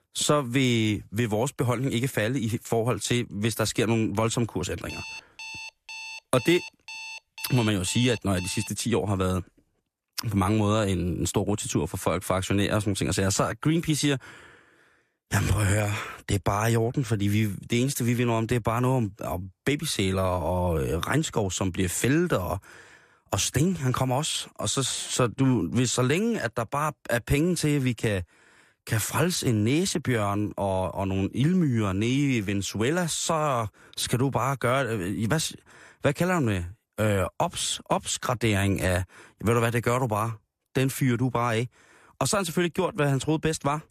så vil, vil, vores beholdning ikke falde i forhold til, hvis der sker nogle voldsomme kursændringer. Og det må man jo sige, at når jeg de sidste 10 år har været på mange måder en stor rotitur for folk fra aktionærer og sådan nogle ting, sige, så er Greenpeace her Jamen prøv Det er bare i orden, fordi vi, det eneste, vi noget om, det er bare noget om, babyseller og regnskov, som bliver fældet og, og sten, han kommer også. Og så, hvis så, så længe, at der bare er penge til, at vi kan, kan frælse en næsebjørn og, og nogle ildmyre nede i Venezuela, så skal du bare gøre... Hvad, hvad kalder han det? Øh, ops, opsgradering af... Ved du hvad, det gør du bare. Den fyrer du bare af. Og så har han selvfølgelig gjort, hvad han troede bedst var